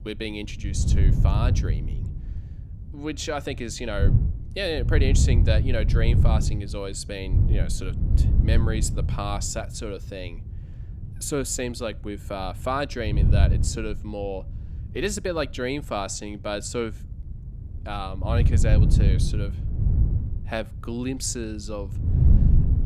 we're being introduced to far dreaming, which I think is, you know, yeah, yeah, pretty interesting that, you know, dream fasting has always been, you know, sort of memories of the past, that sort of thing. So it seems like with uh, far dreaming that it's sort of more, it is a bit like dream fasting, but it's sort of, um, is able to sort of, have glimpses of